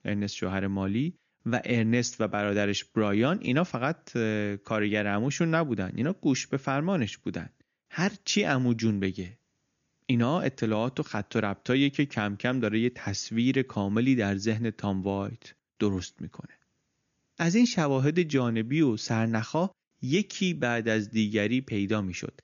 ارنست شوهر مالی و ارنست و برادرش برایان اینا فقط کارگر عموشون نبودن اینا گوش به فرمانش بودن هر چی عمو جون بگه اینا اطلاعات و خط و ربطایی که کم کم داره یه تصویر کاملی در ذهن تام وایت درست میکنه از این شواهد جانبی و سرنخواه یکی بعد از دیگری پیدا میشد